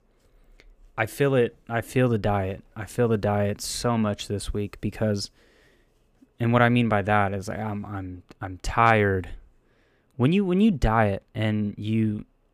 I feel it. I feel the diet. I feel the diet so much this week because, and what I mean by that is I'm I'm I'm tired. When you when you diet and you